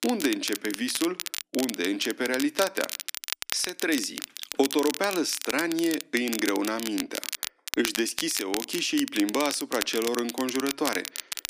unde începe visul unde începe realitatea? Se trezi. O toropeală stranie îi îngreuna mintea. Își deschise ochii și îi plimbă asupra celor înconjurătoare.